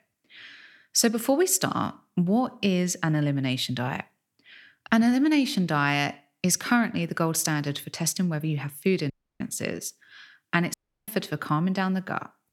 So before we start, what is an elimination diet? An elimination diet Is currently the gold standard for testing whether you have food intolerances. And it's method for calming down the gut,